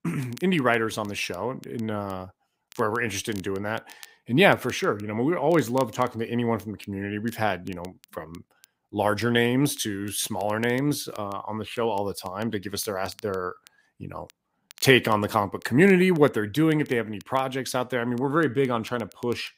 uh, indie writers on the show, and uh, if we're ever interested in doing that, and yeah, for sure, you know, we always love talking to anyone from the community. We've had you know, from larger names to smaller names, uh, on the show all the time to give us their ask their you know, take on the comic book community, what they're doing, if they have any projects out there. I mean, we're very big on trying to push